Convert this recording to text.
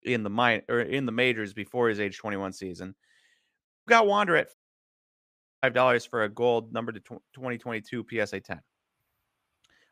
or in the majors before his age 21 season. you've got Wander at $1575 for a gold number to t- 2022